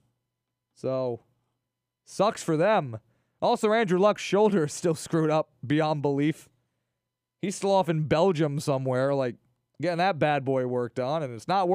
So sucks for them. Also, Andrew Luck's shoulder is still screwed up beyond belief. He's still off in Belgium somewhere, like getting that bad boy worked on, and it's not